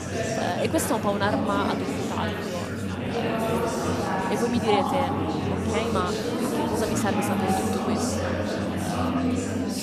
e questa è un po' un'arma a doppio taglio. Uh, e voi mi direte, ok, ma a che cosa mi serve sapere tutto questo? Uh,